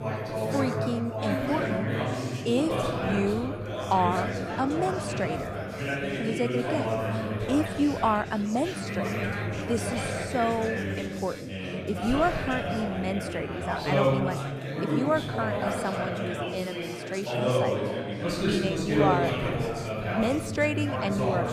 freaking important if you are a menstruator let me take it again if you are a menstruator this is so important if you are currently menstruating i don't mean like if you are currently someone who is in a menstruation cycle meaning you are Menstruating and you are of